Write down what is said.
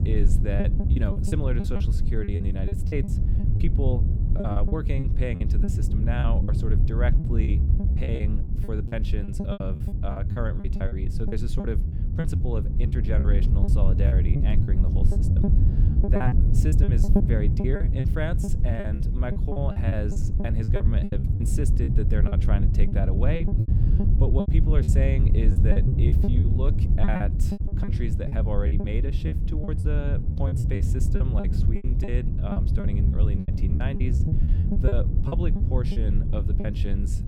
is that, you know, similar to social security in the United States, people uh, working, paying into the system now, are sort of directly paying for the pensions of uh, current retirees. So there's a sort of principle of intergenerational solidarity anchoring the whole system. That system is very dear in France, and Macron has, and his government have insisted that they're not trying to take that away. But what people are saying is that if you look at countries that have already made a shift towards a points based system, like Sweden did, um, starting in the early 1990s, the public portion of the pensions